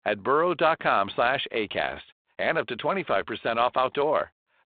at burrow.com/acast and up to 25% off outdoor.